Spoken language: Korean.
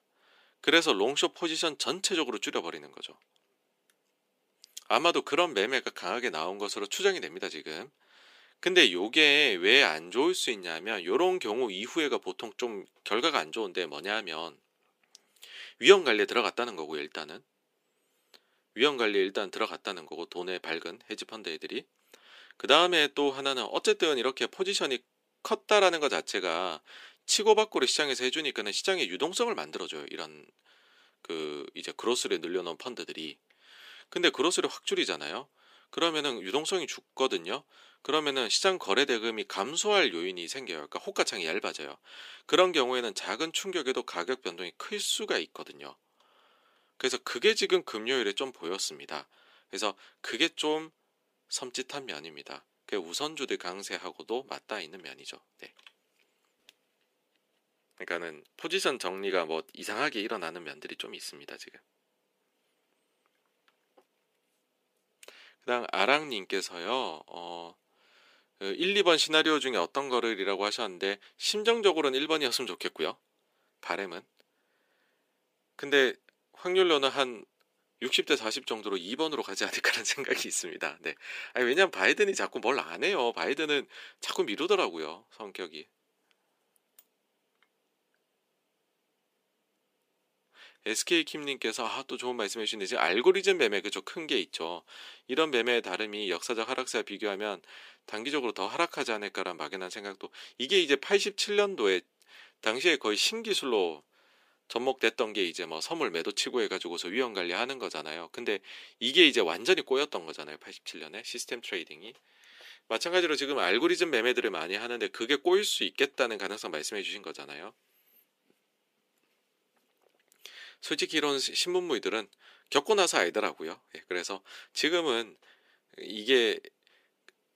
그래서 롱숏 포지션 전체적으로 줄여버리는 거죠. 아마도 그런 매매가 강하게 나온 것으로 추정이 됩니다. 지금. 근데 요게 왜안 좋을 수 있냐 면 요런 경우 이후에가 보통 좀 결과가 안 좋은데 뭐냐 면 위험 관리에 들어갔다는 거고요 일단은 위험 관리에 일단 들어갔다는 거고 돈에 밝은 헤지 펀드 애들이 그다음에 또 하나는 어쨌든 이렇게 포지션이 컸다라는 것 자체가 치고 밖으로 시장에서 해주니까는 시장의 유동성을 만들어줘요 이런 그 이제 그로스를 늘려놓은 펀드들이 근데 그로스를 확 줄이잖아요 그러면은 유동성이 죽거든요. 그러면은 시장 거래 대금이 감소할 요인이 생겨요. 그러니까 호가창이 얇아져요. 그런 경우에는 작은 충격에도 가격 변동이 클 수가 있거든요. 그래서 그게 지금 금요일에 좀 보였습니다. 그래서 그게 좀 섬짓한 면입니다. 그게 우선주들 강세하고도 맞닿아 있는 면이죠. 네. 그러니까 포지션 정리가 뭐 이상하게 일어나는 면들이 좀 있습니다. 지금 그다음 아랑 님께서요. 어... 1, 2번 시나리오 중에 어떤 거를 이라고 하셨는데, 심정적으로는 1번이었으면 좋겠고요. 바램은. 근데 확률로는 한 60대 40 정도로 2번으로 가지 않을까라는 생각이 있습니다. 네. 왜냐면 하 바이든이 자꾸 뭘안 해요. 바이든은 자꾸 미루더라고요. 성격이. SK킴님께서, 아, 또 좋은 말씀 해주시는데, 이제 알고리즘 매매, 그쪽 큰게 있죠. 이런 매매의 다름이 역사적 하락세와 비교하면 단기적으로 더 하락하지 않을까라는 막연한 생각도 이게 이제 87년도에 당시에 거의 신기술로 접목됐던 게 이제 뭐 선물 매도 치고 해가지고서 위험 관리 하는 거잖아요. 근데 이게 이제 완전히 꼬였던 거잖아요. 87년에 시스템 트레이딩이. 마찬가지로 지금 알고리즘 매매들을 많이 하는데 그게 꼬일 수 있겠다는 가능성 말씀해 주신 거잖아요. 솔직히 이런 신문물들은 겪고 나서 알더라고요. 그래서 지금은 이게